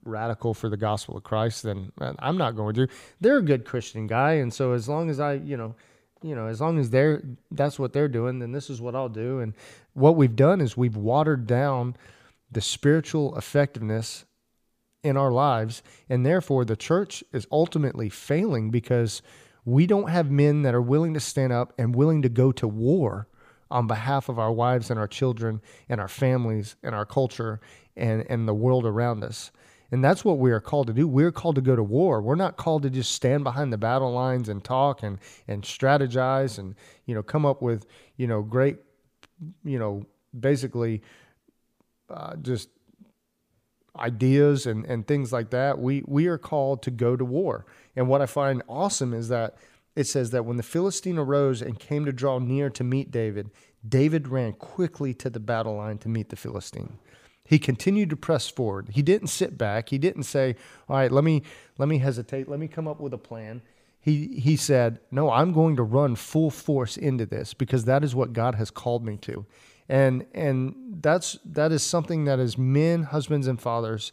radical for the gospel of Christ, then I'm not going to. They're a good Christian guy. And so as long as I, you know, you know, as long as they're that's what they're doing, then this is what I'll do. And what we've done is we've watered down the spiritual effectiveness in our lives, and therefore the church is ultimately failing because we don't have men that are willing to stand up and willing to go to war on behalf of our wives and our children and our families and our culture and and the world around us and that's what we are called to do we're called to go to war we're not called to just stand behind the battle lines and talk and and strategize and you know come up with you know great you know basically uh, just ideas and and things like that we we are called to go to war and what i find awesome is that it says that when the philistine arose and came to draw near to meet david david ran quickly to the battle line to meet the philistine he continued to press forward he didn't sit back he didn't say all right let me let me hesitate let me come up with a plan he he said no i'm going to run full force into this because that is what god has called me to and and that's that is something that as men husbands and fathers